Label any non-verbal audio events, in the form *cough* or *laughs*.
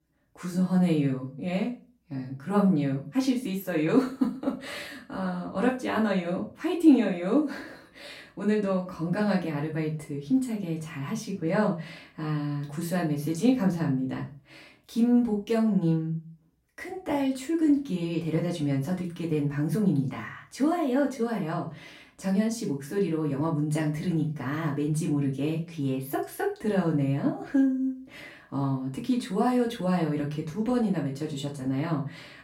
구수하네요. 예? 예? 그럼요. 하실 수 있어요. *laughs* 아, 어렵지 않아요. 파이팅이요 *laughs* 오늘도 건강하게 아르바이트 힘차게 잘 하시고요. 아, 구수한 메시지 감사합니다. 김복경님 큰딸 출근길 데려다 주면서 듣게 된 방송입니다. 좋아요, 좋아요. 정현 씨 목소리로 영어 문장 들으니까 왠지 모르게 귀에 쏙쏙 들어오네요. *laughs* 어, 특히 좋아요, 좋아요 이렇게 두 번이나 외쳐주셨잖아요.